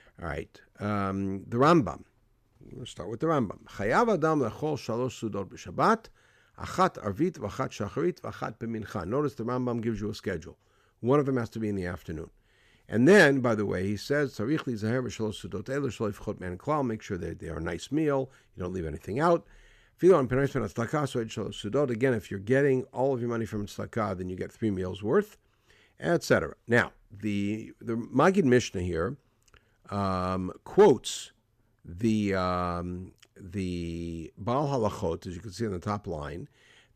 All right, um, the Rambam. Let's we'll start with the Rambam. Notice the Rambam gives you a schedule. One of them has to be in the afternoon. And then, by the way, he says, Make sure that they are a nice meal. You don't leave anything out. Again, if you're getting all of your money from Stakad, then you get three meals worth, etc. Now, the the Magid Mishnah here um, quotes the um, the Baal Halachot, as you can see on the top line,